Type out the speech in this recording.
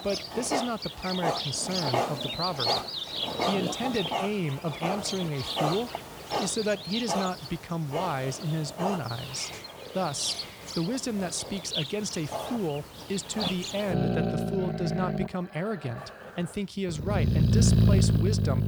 But this is not the primary concern of the proverb. The intended aim of answering a fool is so that he does not become wise in his own eyes. Thus, the wisdom that speaks against a fool is to the end that the fool does not become arrogant and think he is right and displace wisdom